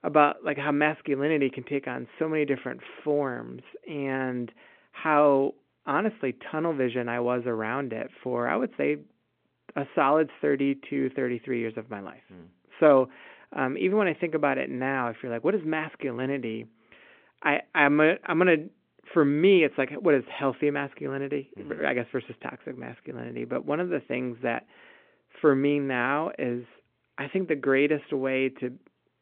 about like how masculinity can take on so many different forms and how Honestly, tunnel vision, I was around it for I would say a solid 32, 33 years of my life. Mm. So, um, even when I think about it now, if you're like, what is masculinity? I, I'm, gonna, I'm gonna, for me, it's like, what is healthy masculinity, mm-hmm. I guess, versus toxic masculinity? But one of the things that for me now is, I think, the greatest way to,